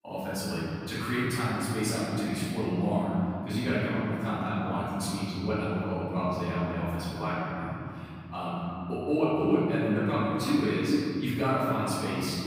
offensively to create time and space opportunities for lamar because you got to come up with compound blocking schemes and whatnot with all the problems they have on the offensive line right now um, or, or, or and then the problem number 2 is you've got to find space